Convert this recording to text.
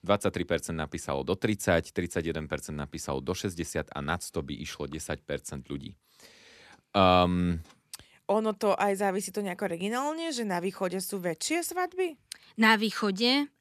23% napísalo do 30, 31% napísalo do 60 a nad 100 by išlo 10% ľudí. Um... Ono to aj závisí to nejako originálne, že na východe sú väčšie svadby? Na východe